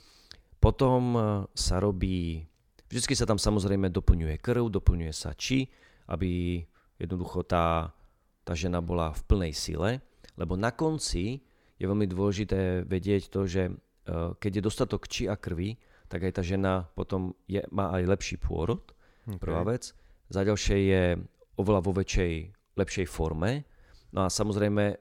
Potom sa robí, vždy sa tam samozrejme doplňuje krv, doplňuje sa či, aby jednoducho tá tá žena bola v plnej sile, lebo na konci je veľmi dôležité vedieť to, že keď je dostatok či a krvi, tak aj tá žena potom je, má aj lepší pôrod, okay. prvá vec. Za ďalšie je oveľa vo väčšej, lepšej forme. No a samozrejme